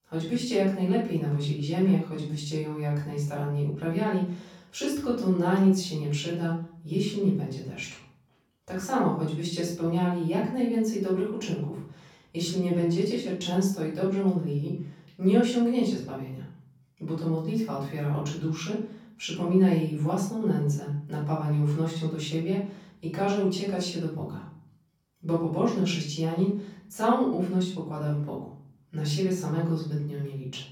Choćbyście jak najlepiej nawozili ziemię, choćbyście ją jak najstaranniej uprawiali, wszystko to na nic się nie przyda, jeśli nie będzie deszczu. Tak samo choćbyście spełniali jak najwięcej dobrych uczynków, jeśli nie będziecie się często i dobrze modlili, nie osiągniecie zbawienia. Bo to modlitwa otwiera oczy duszy, przypomina jej własną nędzę, napawa nieufnością do siebie i każe uciekać się do Boga. Bo pobożny chrześcijanin całą ufność pokłada w Bogu. Na siebie samego zbytnio nie liczy.